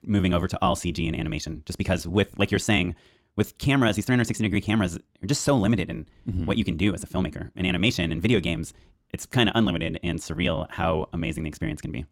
moving over to all CG and animation just because with like you're saying with cameras these 360 degree cameras are just so limited in mm-hmm. what you can do as a filmmaker in animation and video games it's kind of unlimited and surreal how amazing the experience can be